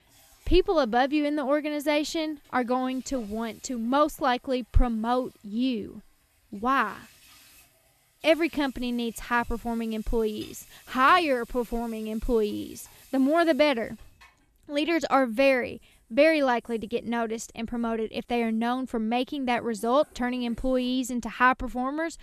people above you in the organization are going to want to most likely promote you. Why? Every company needs high performing employees, higher performing employees. The more the better. Leaders are very, very likely to get noticed and promoted if they are known for making that result, turning employees into high performers,